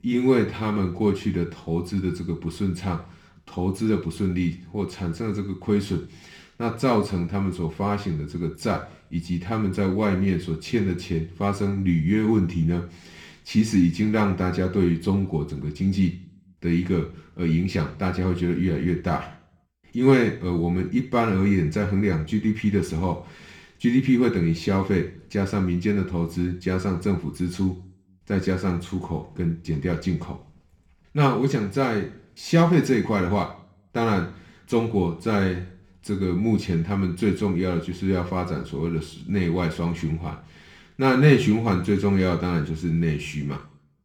因为他们过去的投资的这个不顺畅，投资的不顺利或产生了这个亏损，那造成他们所发行的这个债以及他们在外面所欠的钱发生履约问题呢，其实已经让大家对于中国整个经济的一个呃影响，大家会觉得越来越大。因为呃，我们一般而言在衡量 GDP 的时候，GDP 会等于消费加上民间的投资加上政府支出，再加上出口跟减掉进口。那我想在消费这一块的话，当然中国在这个目前他们最重要的就是要发展所谓的内外双循环。那内循环最重要当然就是内需嘛